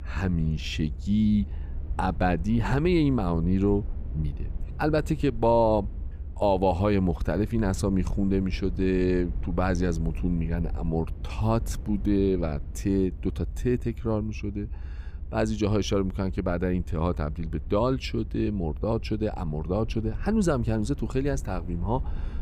همیشگی ابدی همه این معانی رو میده البته که با آواهای مختلف این اسامی خونده می شده. تو بعضی از متون میگن امرتات بوده و ت دو تا ت تکرار میشده بعضی جاها اشاره میکنن که بعد این تها تبدیل به دال شده مرداد شده امرداد شده هنوز هم که هنوزه تو خیلی از تقویم ها